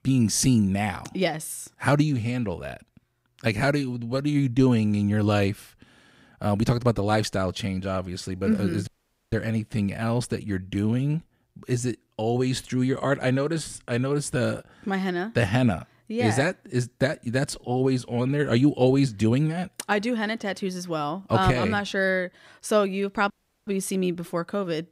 being seen now. Yes. How do you handle that? Like, how do you, what are you doing in your life? Uh, we talked about the lifestyle change, obviously, but mm-hmm. is there anything else that you're doing? Is it always through your art? I noticed, I noticed the. My henna. The henna. Yeah. Is that, is that, that's always on there? Are you always doing that? I do henna tattoos as well. Okay. Um, I'm not sure. So you have probably seen me before COVID.